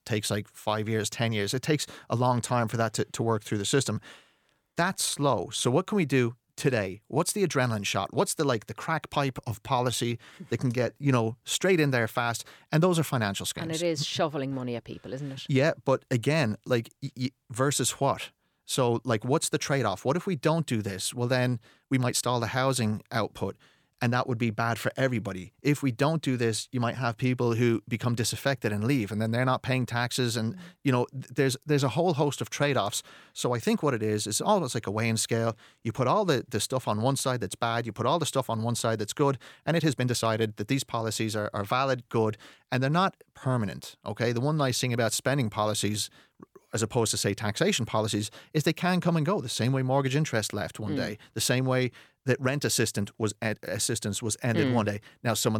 takes like five years, 10 years. It takes a long time for that to, to work through the system. That's slow. So what can we do today? What's the adrenaline shot? What's the like the crack pipe of policy that can get, you know, straight in there fast? And those are financial schemes. And it is shoveling money at people, isn't it? yeah, but again, like y- y- versus what? So like, what's the trade-off? What if we don't do this? Well, then... We might stall the housing output, and that would be bad for everybody. If we don't do this, you might have people who become disaffected and leave, and then they're not paying taxes. And you know, there's there's a whole host of trade-offs. So I think what it is is almost like a weighing scale. You put all the the stuff on one side that's bad. You put all the stuff on one side that's good. And it has been decided that these policies are, are valid, good, and they're not permanent. Okay. The one nice thing about spending policies as opposed to say taxation policies is they can come and go the same way mortgage interest left one mm. day, the same way that rent assistant was ed- assistance was ended mm. one day. Now, some